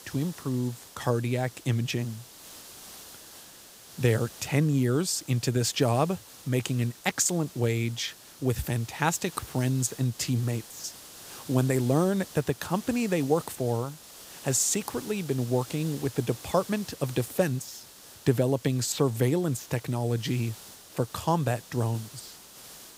to improve cardiac imaging. They are 10 years into this job, making an excellent wage with fantastic friends and teammates. When they learn that the company they work for has secretly been working with the Department of Defense developing surveillance technology for combat drones.